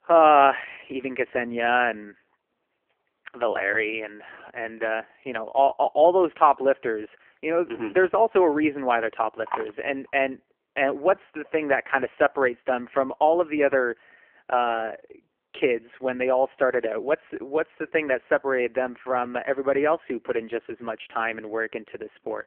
uh, even Ksenia and Valeri and and uh, you know all all those top lifters, you know, mm-hmm. there's also a reason why they're top lifters. And, and, and what's the thing that kind of separates them from all of the other uh, kids when they all started out? What's what's the thing that separated them from everybody else who put in just as much time and work into the